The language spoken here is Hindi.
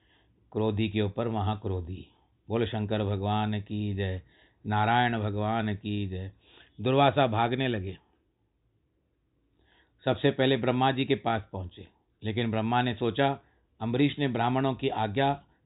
क्रोधी के ऊपर वहाँ क्रोधी बोल शंकर भगवान की जय नारायण भगवान की जय दुर्वासा भागने लगे सबसे पहले ब्रह्मा जी के पास पहुँचे लेकिन ब्रह्मा ने सोचा अम्बरीश ने ब्राह्मणों की आज्ञा